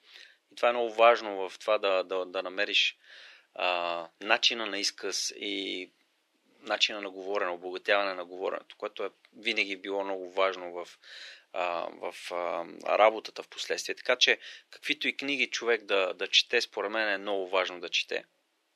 И това е много важно в това да, да, да намериш а, начина на изказ и Начина на говорене, обогатяване на говоренето, което е винаги било много важно в, в работата в последствие. Така че каквито и книги човек да, да чете, според мен е много важно да чете,